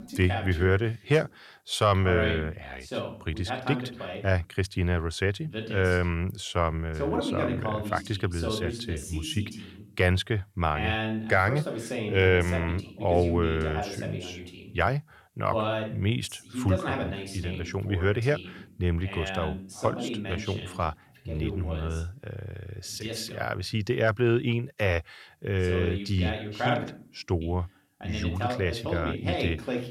det vi hørte her, som er et britisk digt af Christina Rossetti, som faktisk er blevet sat til musik ganske mange gange øh, og øh, synes jeg nok mest fuldkommet i den version vi hørte her, nemlig Gustav Holst version fra 1906. Ja, jeg vil sige det er blevet en af øh, de helt store juleklassikere i det